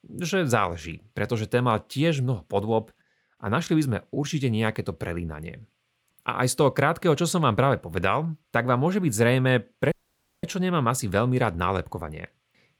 že záleží, pretože téma tiež mnoho podôb a našli by sme určite nejaké to prelínanie. A aj z toho krátkeho, čo som vám práve povedal, tak vám môže byť zrejme, prečo nemám asi veľmi rád nálepkovanie.